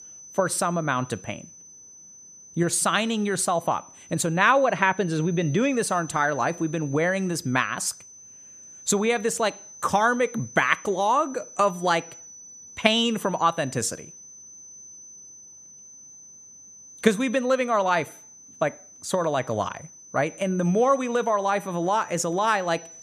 for some amount of pain you're signing yourself up and so now what happens is we've been doing this our entire life we've been wearing this mask so we have this like karmic backlog of like pain from authenticity because we've been living our life like sort of like a lie right and the more we live our life of a lie is a lie like